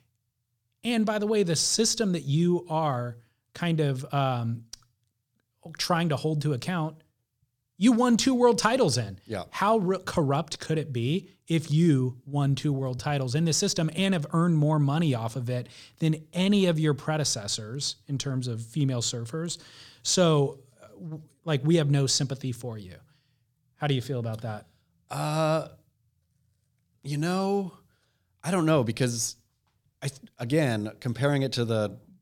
and by the way the system that you are kind of um, trying to hold to account you won two world titles in yeah. how r- corrupt could it be if you won two world titles in the system and have earned more money off of it than any of your predecessors in terms of female surfers so like we have no sympathy for you. How do you feel about that? Uh, you know, I don't know because I th- again, comparing it to the